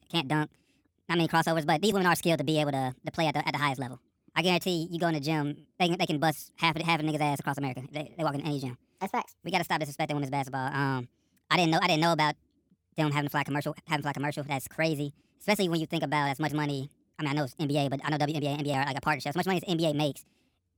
can't dunk not many crossovers but these women are skilled to be able to to play at the at the highest level i guarantee you go in the gym they can they can bust half of the half a nigga's ass across america they, they walk in any gym that's facts we got to stop disrespecting women's basketball um i didn't know i didn't know about them having to fly commercial, having to fly commercial—that's crazy. Especially when you think about as much money. I mean, I know it's NBA, but I know WNBA and NBA are like a partnership. As much money as NBA makes,